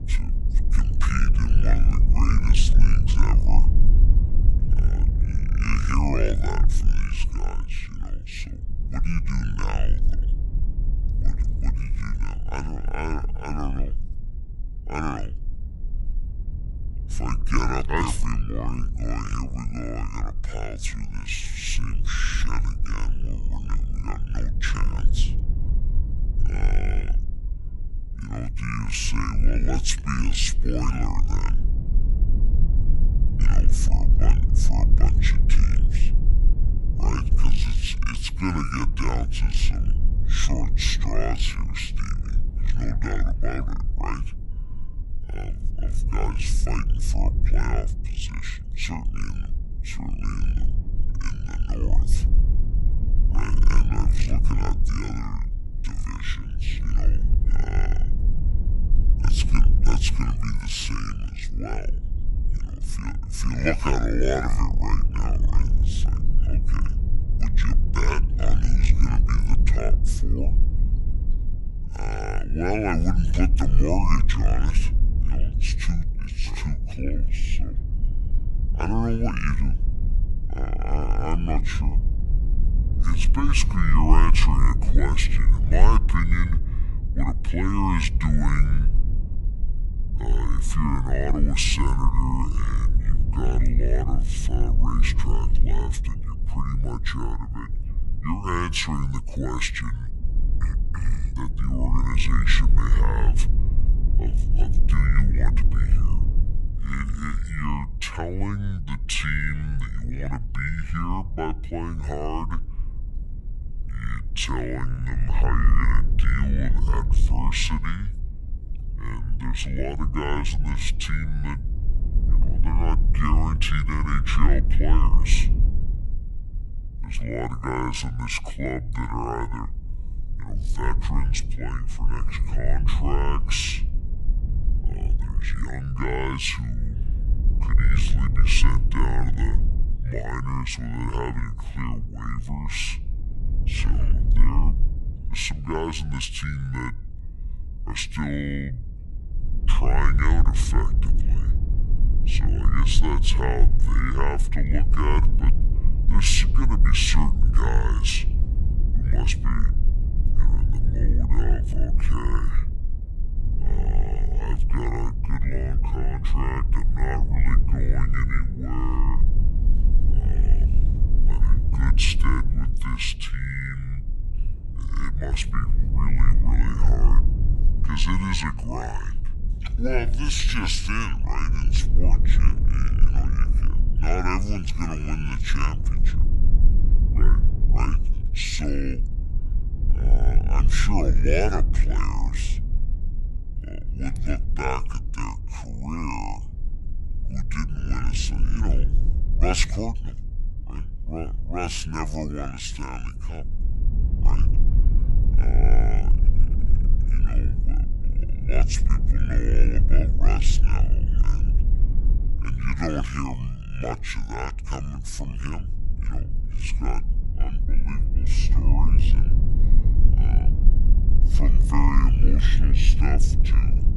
to compete in one of the greatest leagues ever, uh, you, you hear all that from these guys. You know, so what do you do now, though? What what do you do now? I don't I, I don't know. I don't know. If I get up I, every morning, going here we go, I got to pile through this same shit again. When we're we got no chance, uh, you know. Do you say, well, let's be a spoiler then? You mm-hmm. know, for a bunch for a bunch of teams, right? Because it's it's going to get down to some short straws here, Stevie. There's no doubt about it, right? Of, of guys fighting for a playoff position, certainly in the, certainly in the in the north, right? right? And I was looking at the other divisions, you know, uh, that's gonna that's gonna be the same as well, you know. If you if you look at a lot of it right now, right, it's like, okay, would you bet on who's gonna be the top four? Uh, well, I wouldn't put the mortgage on it, you know. It's too it's right. too close, so I don't know what you do. Uh, I, I'm not sure. It's basically you're answering a question. In my opinion, what a player is doing. Uh, if you're an ottawa senator and you've got a lot of uh, racetrack left and you're pretty much out of it you're answering the question that the organization may have of, of do you want to be here it, it, you're telling the team that you want to be here by playing hard you're telling them how you're going to deal with adversity and there's a lot of guys on this team that you know they're not guaranteed nhl players there's a lot of guys on this club that are either you know veterans playing for next contracts uh, there's young guys who could easily be sent down to the minors without having to clear waivers. So mm-hmm. there, there's some guys on this team that are still trying out, effectively. So I guess that's how they have to look at. it. But there's going to be certain guys who must be, you know, in the mode of, okay, uh, I've got a good long contract. I'm not really going anywhere. Um, I'm in good stead with this team. It must be really, really hard because it is a grind. Well, this just in, right? In sports, you you know, you can't. Not everyone's going to win the championship. Right, right, so uh, I'm sure a lot of players uh, would look back at their career who didn't win a you know, Russ Courtney, right? R- Russ never won a Stanley Cup, right? Uh, y- you know, w- lots of people know all about Russ now, and and you don't hear much of that coming from him, you know, he's got unbelievable stories and uh, from very emotional stuff to,